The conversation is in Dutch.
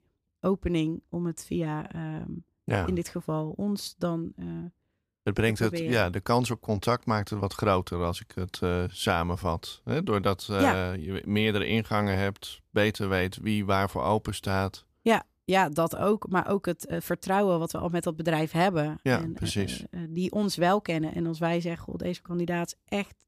Opening om het via um, ja. in dit geval ons dan uh, het brengt proberen. het ja, de kans op contact maakt het wat groter als ik het uh, samenvat. Hè, doordat ja. uh, je meerdere ingangen hebt, beter weet wie waarvoor open staat, ja, ja, dat ook. Maar ook het uh, vertrouwen wat we al met dat bedrijf hebben, ja, en, precies. Uh, uh, die ons wel kennen. En als wij zeggen, oh, deze kandidaat is echt,